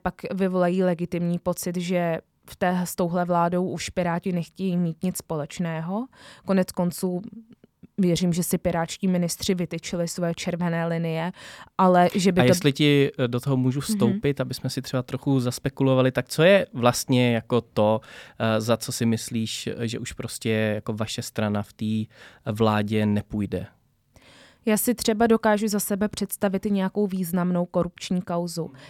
pak vyvolají legitimní pocit, že v té, s touhle vládou už Piráti nechtějí mít nic společného. Konec konců. Věřím, že si piráčtí ministři vytyčili svoje červené linie, ale že by. To... A jestli ti do toho můžu stoupit, mm-hmm. jsme si třeba trochu zaspekulovali, tak co je vlastně jako to, za co si myslíš, že už prostě jako vaše strana v té vládě nepůjde? Já si třeba dokážu za sebe představit i nějakou významnou korupční kauzu,